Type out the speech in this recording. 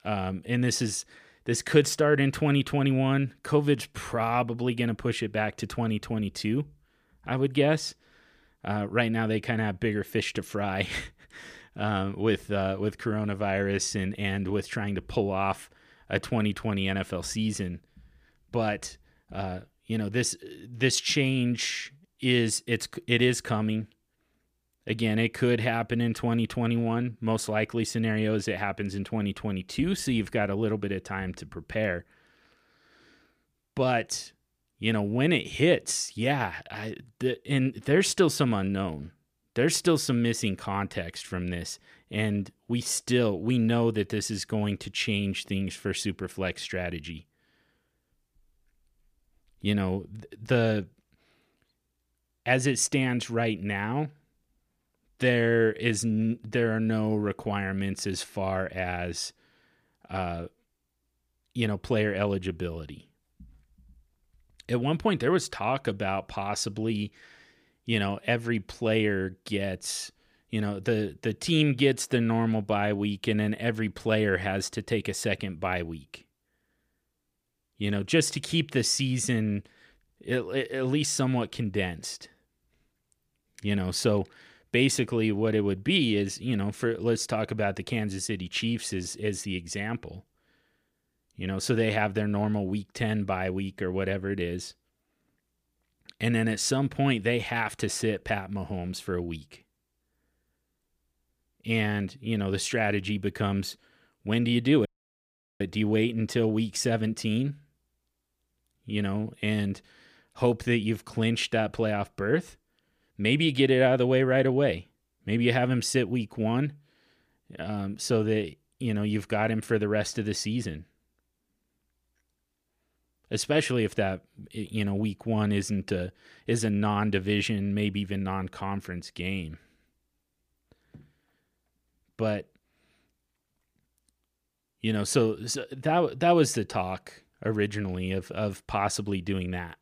and this is this could start in 2021. COVID's probably going to push it back to 2022, I would guess. Uh, right now, they kind of have bigger fish to fry uh, with uh, with coronavirus and, and with trying to pull off a 2020 NFL season. But uh, you know this this change is it's it is coming. Again, it could happen in twenty twenty one. Most likely scenario is it happens in twenty twenty two. So you've got a little bit of time to prepare. But you know when it hits, yeah. And there's still some unknown. There's still some missing context from this, and we still we know that this is going to change things for Superflex strategy. You know the as it stands right now. There is n- there are no requirements as far as, uh, you know, player eligibility. At one point, there was talk about possibly, you know, every player gets, you know, the the team gets the normal bye week, and then every player has to take a second bye week. You know, just to keep the season at, at least somewhat condensed. You know, so. Basically what it would be is you know for let's talk about the Kansas City Chiefs as, as the example. you know so they have their normal week 10 by week or whatever it is. And then at some point they have to sit Pat Mahomes for a week. And you know the strategy becomes when do you do it? Do you wait until week 17? you know and hope that you've clinched that playoff berth? Maybe you get it out of the way right away. Maybe you have him sit week one, um, so that you know you've got him for the rest of the season. Especially if that you know week one isn't a is a non division, maybe even non conference game. But you know, so, so that, that was the talk originally of of possibly doing that.